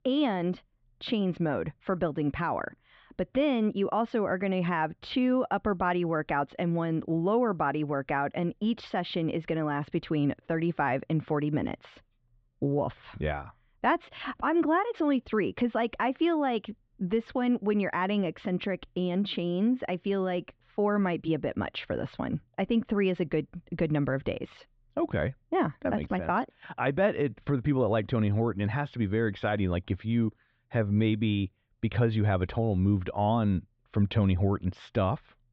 and chains mode for building power. But then you also are gonna have two upper body workouts and one lower body workout, and each session is gonna last between 35 and 40 minutes. Woof. Yeah that's i'm glad it's only three because like i feel like this one when you're adding eccentric and chains i feel like four might be a bit much for this one i think three is a good good number of days okay yeah that that's my sense. thought i bet it for the people that like tony horton it has to be very exciting like if you have maybe because you have a total moved on from tony horton stuff